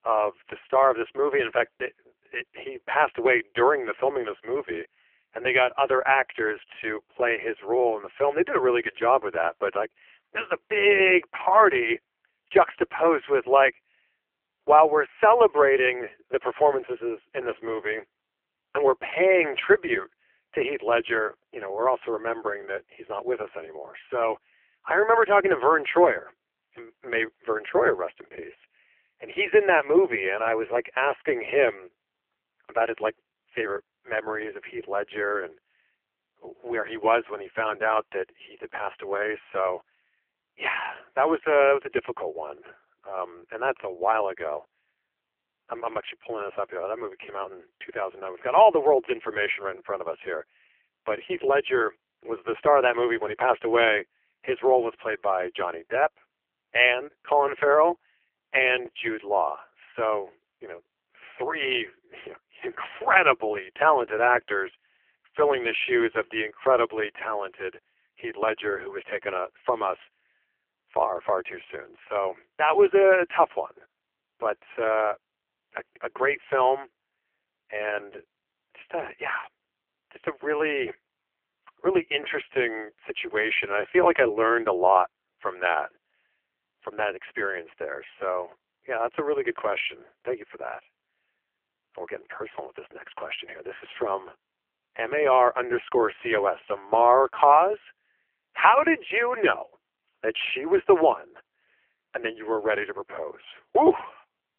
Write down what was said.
of the star of this movie, in fact, it, it, he passed away during the filming of this movie, and they got other actors to play his role in the film, they did a really good job with that. But like, this is a big party juxtaposed with like, while we're celebrating the performances in this movie and we're paying tribute to Heath Ledger, you know, we're also remembering that he's not with us anymore. So, I remember talking to Vern Troyer, and may Vern Troyer rest in peace. And he's in that movie and I was like asking him about his like favorite memories of Heath Ledger and where he was when he found out that Heath had passed away. So, yeah, that was a that was a difficult one. Um, and that's a while ago. I'm, I'm actually pulling this up. That movie came out in 2009. We've got all the world's information right in front of us here. But Heath Ledger was the star of that movie when he passed away. His role was played by Johnny Depp and Colin Farrell and Jude Law. So, you know, three you know, incredibly talented actors filling the shoes of the incredibly talented Heath Ledger, who was taken from us far far too soon so that was a tough one but uh, a, a great film and just a yeah just a really really interesting situation and i feel like i learned a lot from that from that experience there so yeah that's a really good question thank you for that but we're getting personal with this next question here this is from mar underscore cos mar cause how did you know that she was the one and that you were ready to propose. Woo!